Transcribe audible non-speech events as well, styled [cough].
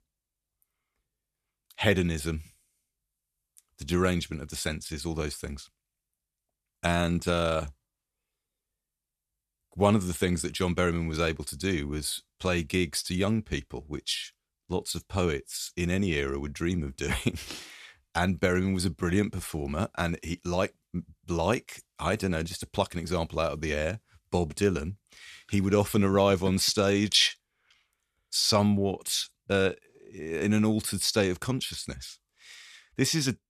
hedonism, the derangement of the senses, all those things. And uh, one of the things that John Berryman was able to do was play gigs to young people, which lots of poets in any era would dream of doing. [laughs] and Berryman was a brilliant performer. And he, like, like I don't know, just to pluck an example out of the air, Bob Dylan, he would often arrive on stage somewhat uh, in an altered state of consciousness. This is